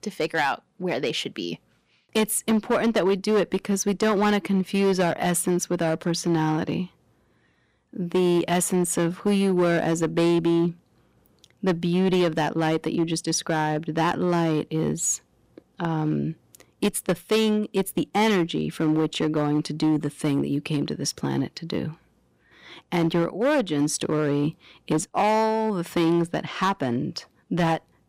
to figure out where they should be? It's important that we do it because we don't want to confuse our essence with our personality. The essence of who you were as a baby, the beauty of that light that you just described, that light is. Um, it's the thing, it's the energy from which you're going to do the thing that you came to this planet to do. And your origin story is all the things that happened that